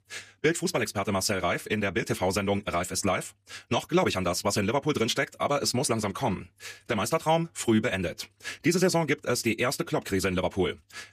Bild-Fußballexperte Marcel Reif in der Bild-TV-Sendung Reif ist Live? Noch glaube ich an das, was in Liverpool drinsteckt, aber es muss langsam kommen. Der Meistertraum früh beendet. Diese Saison gibt es die erste Kloppkrise in Liverpool.